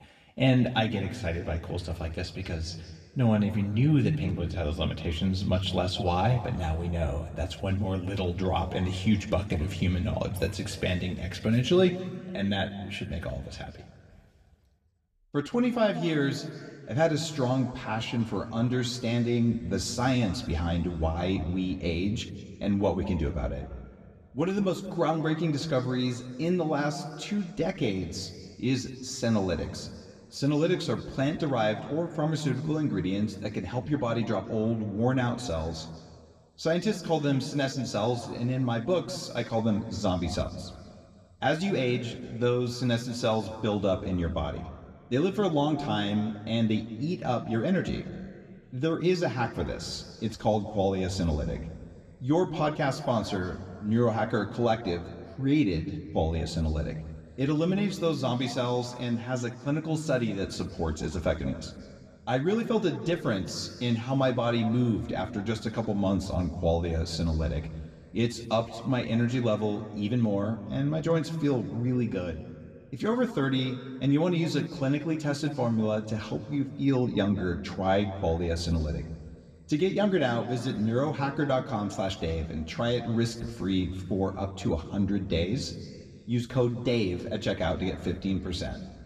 And I get excited by cool stuff like this because no one even knew that penguins had those limitations, much less why. But now we know that's one more little drop in the huge bucket of human knowledge that's expanding exponentially. And that should make all of us happy. For 25 years, I've had a strong passion for understanding the science behind why we age and what we can do about it. One of the most groundbreaking discoveries in the last 2 decades is senolytics. Senolytics are plant-derived or pharmaceutical ingredients that can help your body drop old, worn-out cells. Scientists call them senescent cells and in my books I call them zombie cells. As you age, those senescent cells build up in your body. They live for a long time and they eat up your energy. There is a hack for this. It's called Qualia Synolytic. Your podcast sponsor, Neurohacker Collective, created Qualia Synolytic. It eliminates those zombie cells and has a clinical study that supports its effectiveness. I really felt a difference in how my body moved after just a couple months on Qualia Synolytic. It's upped my energy level even more and my joints feel really good. If you're over 30, and you want to use a clinically tested formula to help you feel younger, try qualia synolytic. To get younger now, visit neurohacker.com slash dave and try it risk-free for up to hundred days. Use code Dave at checkout to get